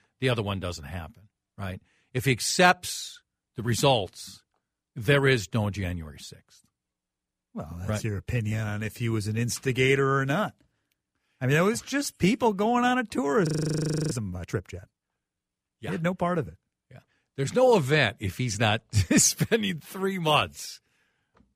the other one doesn't happen, right? If he accepts the results, there is no January 6th. Well, that's right? your opinion on if he was an instigator or not. I mean, it was just people going on a tourism uh, trip, Jet. He yeah, had no part of it. Yeah, there's no event if he's not spending three months,